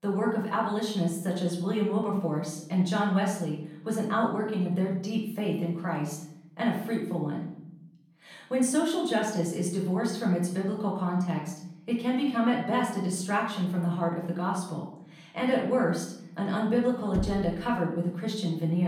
the work of abolitionists such as William Wilberforce and John Wesley was an outworking of their deep faith in Christ, and a fruitful one. When social justice is divorced from its biblical context, it can become at best a distraction from the heart of the gospel, and at worst, an unbiblical agenda covered with a Christian